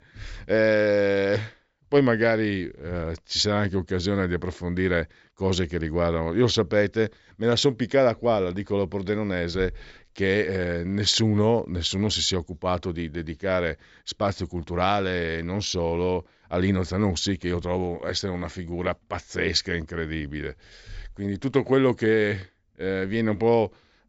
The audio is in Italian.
eh, poi magari eh, ci sarà anche occasione di approfondire cose che riguardano io lo sapete me la sono piccata qua la dico la Pordenonese che eh, nessuno, nessuno si sia occupato di dedicare spazio culturale e non solo a Lino Zanussi che io trovo essere una figura pazzesca incredibile, quindi tutto quello che eh, viene un